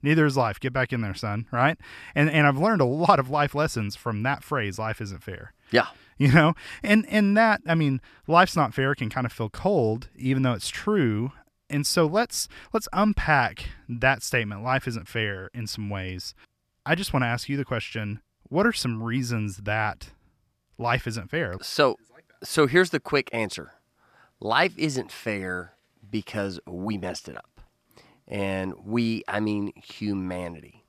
neither is life. Get back in there, son. Right. And, and I've learned a lot of life lessons from that phrase, life isn't fair. Yeah. You know, and, and that, I mean, life's not fair it can kind of feel cold, even though it's true and so let's let's unpack that statement. Life isn't fair in some ways. I just want to ask you the question: What are some reasons that life isn't fair so so here's the quick answer: Life isn't fair because we messed it up, and we I mean humanity